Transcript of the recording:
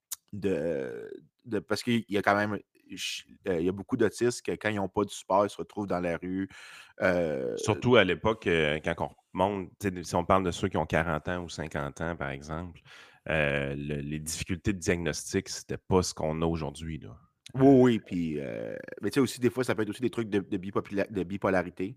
de, de parce qu'il y a quand même je, euh, il y a beaucoup d'autistes qui, quand ils n'ont pas de support, ils se retrouvent dans la rue. Euh, Surtout à l'époque, euh, quand on remonte, si on parle de ceux qui ont 40 ans ou 50 ans, par exemple, euh, le, les difficultés de diagnostic, ce n'était pas ce qu'on a aujourd'hui. Là. Oui, oui, puis euh, Mais tu sais aussi, des fois, ça peut être aussi des trucs de, de, bipopula- de bipolarité.